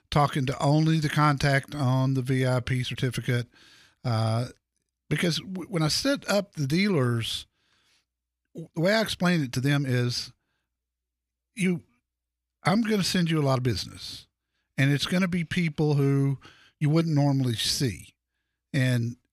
talking to only the contact on the VIP certificate, uh, because w- when I set up the dealers the way i explain it to them is you i'm going to send you a lot of business and it's going to be people who you wouldn't normally see and